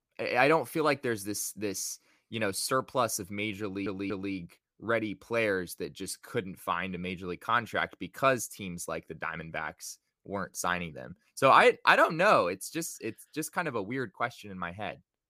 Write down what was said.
I don't feel like there's this this you know surplus of major league ready players that just couldn't find a major league contract because teams like the Diamondbacks weren't signing them. So I I don't know, it's just it's just kind of a weird question in my head.